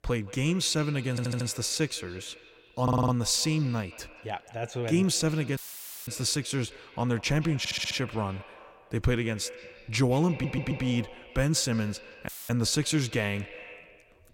played game seven against the Sixers on the same night. Yeah, that's what it was. Game I mean. seven against the Sixers on their championship run. They played against Joel Embiid, Ben Simmons, and the Sixers gang.